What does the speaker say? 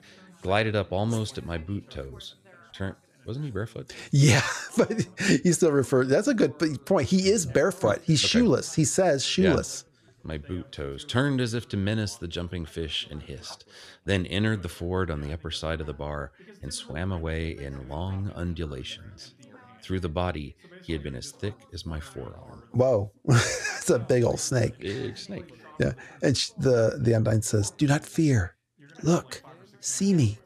glided up almost at my boot toes. Turn wasn't he barefoot?: Yeah, but he still referred. That's a good point. He is barefoot. He's okay. shoeless. He says, shoeless. Yeah. My boot toes turned as if to menace the jumping fish and hissed, then entered the ford on the upper side of the bar and swam away in long undulations. Through the body, he had been as thick as my forearm.: Whoa, that's a big old snake. big snake. Yeah, and the the undine says, "Do not fear. Look, see me.